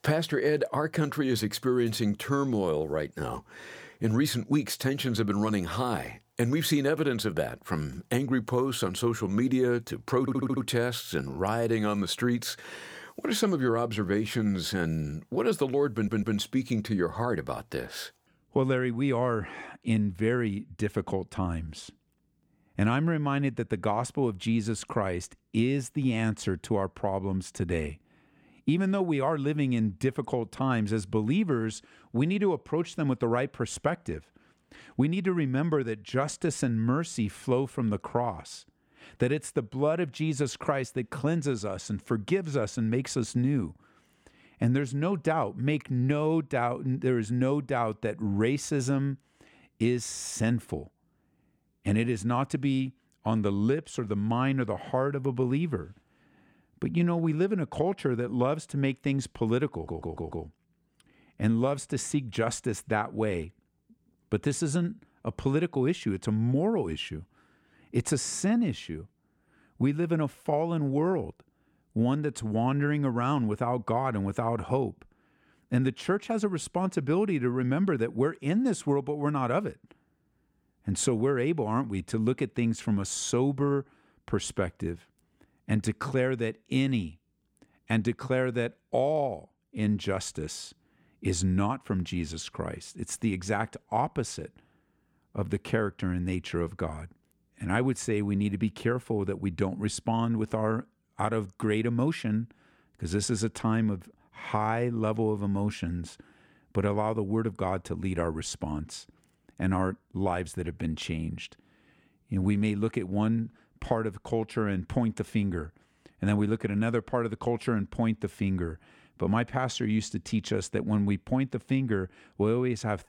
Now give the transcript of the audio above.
Pastor Ed, our country is experiencing turmoil right now. In recent weeks, tensions have been running high. And we've seen evidence of that from angry posts on social media to protests and rioting on the streets. What are some of your observations and what has the Lord been speaking to your heart about this? Well, Larry, we are in very difficult times. And I'm reminded that the gospel of Jesus Christ is the answer to our problems today. Even though we are living in difficult times, as believers, we need to approach them with the right perspective. We need to remember that justice and mercy flow from the cross, that it's the blood of Jesus Christ that cleanses us and forgives us and makes us new. And there's no doubt, make no doubt, there is no doubt that racism is sinful. And it is not to be on the lips or the mind or the heart of a believer. But you know, we live in a culture that loves to make things political and loves to seek justice that way. But this isn't. A political issue, it's a moral issue, it's a sin issue. We live in a fallen world, one that's wandering around without God and without hope. And the church has a responsibility to remember that we're in this world, but we're not of it. And so we're able, aren't we, to look at things from a sober perspective and declare that any and declare that all injustice is not from Jesus Christ. It's the exact opposite of the character and nature of God. And I would say we need to be careful that we don't respond with our out of great emotion, because this is a time of high level of emotions, but allow the word of God to lead our response and our lives that have been changed. And you know, we may look at one part of the culture and point the finger. And then we look at another part of the culture and point the finger. But my pastor used to teach us that when we point the finger, we we'll always have